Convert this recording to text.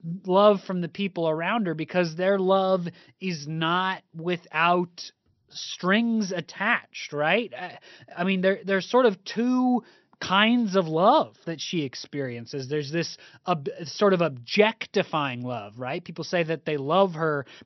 love from the people around her because their love is not without strings attached right i mean there there's sort of two Kinds of love that she experiences. There's this ob- sort of objectifying love, right? People say that they love her